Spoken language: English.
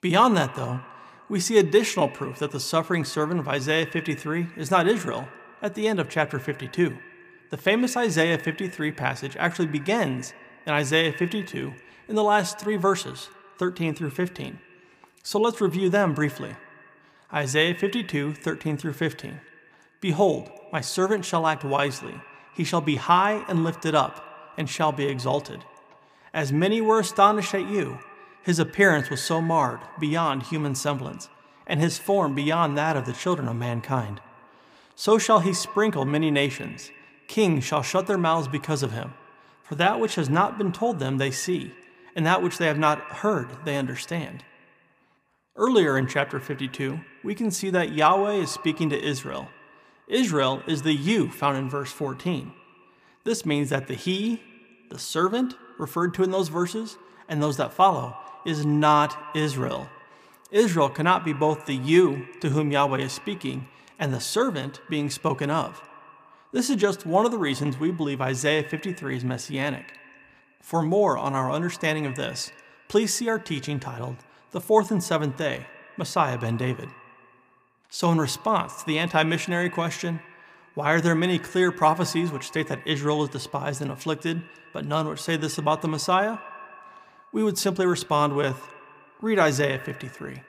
Beyond that, though, we see additional proof that the suffering servant of Isaiah 53 is not Israel at the end of chapter 52. The famous Isaiah 53 passage actually begins in Isaiah 52 in the last three verses, 13 through 15. So, let's review them briefly Isaiah 52, 13 through 15. Behold, my servant shall act wisely. He shall be high and lifted up, and shall be exalted. As many were astonished at you, his appearance was so marred beyond human semblance, and his form beyond that of the children of mankind. So shall he sprinkle many nations. Kings shall shut their mouths because of him. For that which has not been told them, they see, and that which they have not heard, they understand. Earlier in chapter 52, we can see that Yahweh is speaking to Israel. Israel is the you found in verse 14. This means that the he, the servant, referred to in those verses and those that follow is not Israel. Israel cannot be both the you to whom Yahweh is speaking and the servant being spoken of. This is just one of the reasons we believe Isaiah 53 is messianic. For more on our understanding of this, please see our teaching titled The Fourth and Seventh Day Messiah Ben David. So, in response to the anti missionary question, why are there many clear prophecies which state that Israel is despised and afflicted, but none which say this about the Messiah? We would simply respond with, read Isaiah 53.